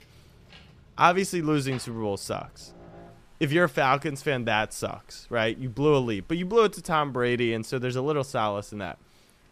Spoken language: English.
Obviously, losing Super Bowl sucks. If you're a Falcons fan, that sucks, right? You blew a leap, but you blew it to Tom Brady. And so there's a little solace in that.